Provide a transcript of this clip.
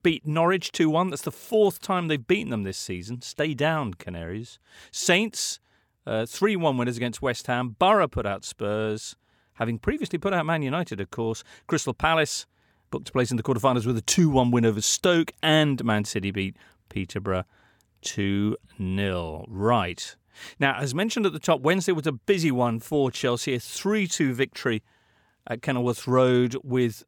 beat Norwich 2 1. That's the fourth time they've beaten them this season. Stay down, Canaries. Saints. 3 uh, 1 winners against West Ham. Borough put out Spurs, having previously put out Man United, of course. Crystal Palace booked a place in the quarterfinals with a 2 1 win over Stoke. And Man City beat Peterborough 2 0. Right. Now, as mentioned at the top, Wednesday was a busy one for Chelsea. 3 2 victory at Kenilworth Road with